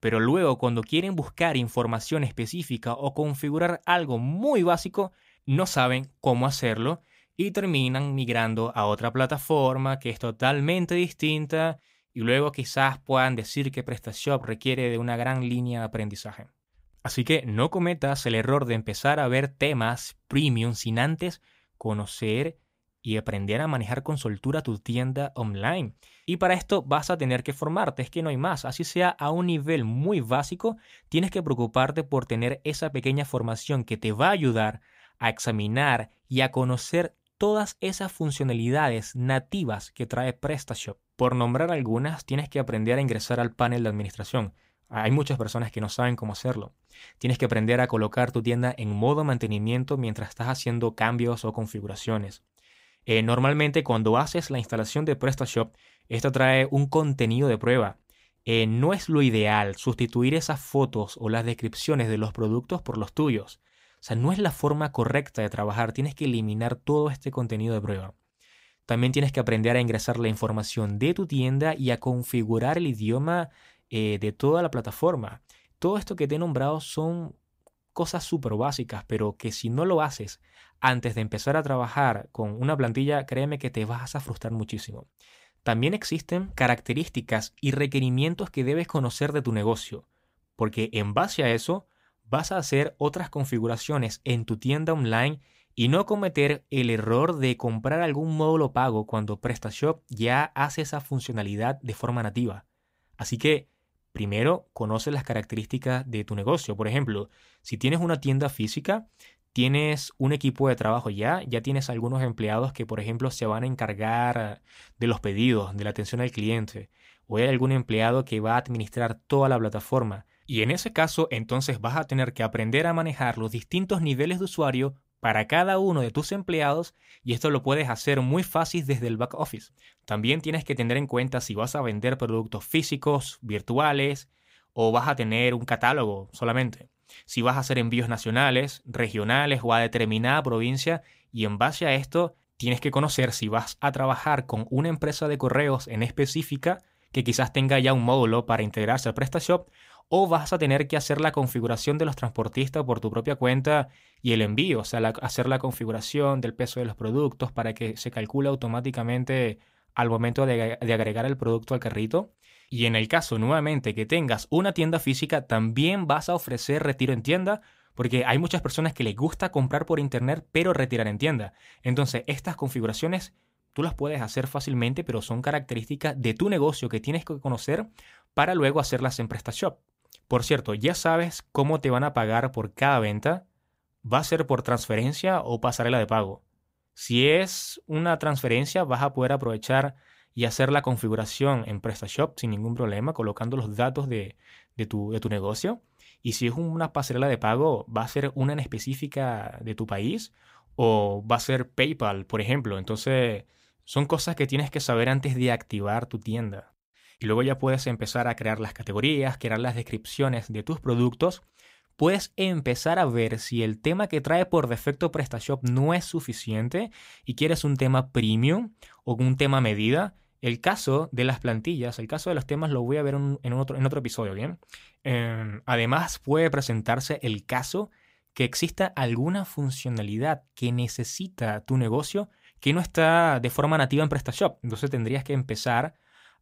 Pero luego cuando quieren buscar información específica o configurar algo muy básico, no saben cómo hacerlo y terminan migrando a otra plataforma que es totalmente distinta y luego quizás puedan decir que PrestaShop requiere de una gran línea de aprendizaje. Así que no cometas el error de empezar a ver temas premium sin antes conocer y aprender a manejar con soltura tu tienda online. Y para esto vas a tener que formarte, es que no hay más. Así sea, a un nivel muy básico, tienes que preocuparte por tener esa pequeña formación que te va a ayudar a examinar y a conocer todas esas funcionalidades nativas que trae Prestashop. Por nombrar algunas, tienes que aprender a ingresar al panel de administración. Hay muchas personas que no saben cómo hacerlo. Tienes que aprender a colocar tu tienda en modo mantenimiento mientras estás haciendo cambios o configuraciones. Eh, normalmente cuando haces la instalación de PrestaShop, esto trae un contenido de prueba. Eh, no es lo ideal sustituir esas fotos o las descripciones de los productos por los tuyos. O sea, no es la forma correcta de trabajar. Tienes que eliminar todo este contenido de prueba. También tienes que aprender a ingresar la información de tu tienda y a configurar el idioma de toda la plataforma todo esto que te he nombrado son cosas súper básicas pero que si no lo haces antes de empezar a trabajar con una plantilla créeme que te vas a frustrar muchísimo también existen características y requerimientos que debes conocer de tu negocio porque en base a eso vas a hacer otras configuraciones en tu tienda online y no cometer el error de comprar algún módulo pago cuando PrestaShop ya hace esa funcionalidad de forma nativa así que Primero, conoce las características de tu negocio. Por ejemplo, si tienes una tienda física, tienes un equipo de trabajo ya, ya tienes algunos empleados que, por ejemplo, se van a encargar de los pedidos, de la atención al cliente, o hay algún empleado que va a administrar toda la plataforma. Y en ese caso, entonces vas a tener que aprender a manejar los distintos niveles de usuario para cada uno de tus empleados y esto lo puedes hacer muy fácil desde el back office. También tienes que tener en cuenta si vas a vender productos físicos, virtuales o vas a tener un catálogo solamente. Si vas a hacer envíos nacionales, regionales o a determinada provincia y en base a esto tienes que conocer si vas a trabajar con una empresa de correos en específica que quizás tenga ya un módulo para integrarse al PrestaShop, o vas a tener que hacer la configuración de los transportistas por tu propia cuenta y el envío, o sea, la, hacer la configuración del peso de los productos para que se calcule automáticamente al momento de, de agregar el producto al carrito. Y en el caso nuevamente que tengas una tienda física, también vas a ofrecer retiro en tienda, porque hay muchas personas que les gusta comprar por internet, pero retirar en tienda. Entonces, estas configuraciones... Tú las puedes hacer fácilmente, pero son características de tu negocio que tienes que conocer para luego hacerlas en PrestaShop. Por cierto, ya sabes cómo te van a pagar por cada venta. ¿Va a ser por transferencia o pasarela de pago? Si es una transferencia, vas a poder aprovechar y hacer la configuración en PrestaShop sin ningún problema, colocando los datos de, de, tu, de tu negocio. Y si es una pasarela de pago, ¿va a ser una en específica de tu país o va a ser PayPal, por ejemplo? Entonces. Son cosas que tienes que saber antes de activar tu tienda. Y luego ya puedes empezar a crear las categorías, crear las descripciones de tus productos. Puedes empezar a ver si el tema que trae por defecto PrestaShop no es suficiente y quieres un tema premium o un tema medida. El caso de las plantillas, el caso de los temas lo voy a ver en otro, en otro episodio, ¿bien? Eh, además, puede presentarse el caso que exista alguna funcionalidad que necesita tu negocio que no está de forma nativa en PrestaShop. Entonces tendrías que empezar